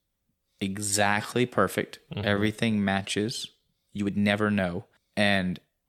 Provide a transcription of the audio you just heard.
exactly perfect. Mm-hmm. Everything matches. You would never know. And